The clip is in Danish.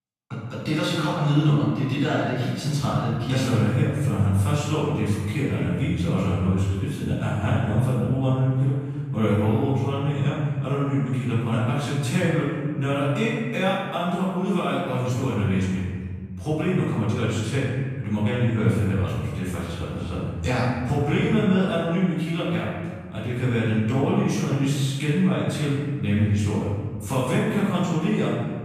Og, og, det, der så kommer nedenunder, det er det, der er det helt centrale kilder. Der står der her, for han fastslår, at det er forkert, at han også af Nordiske og Stiftstidende, at her en omfattende brug af anonyme kilder. Og der holdning, er, at anonyme kilder kun er acceptable, når der ikke er andre udveje, og historien er væsentlig. Problemet kommer direkte i citat. Du må gerne lige høre efter her, Rasmus, for det er faktisk ret interessant. Ja. Problemet med anonyme kilder er, og det kan være den dårlige journalist genvej til nemme historier. For hvem kan kontrollere,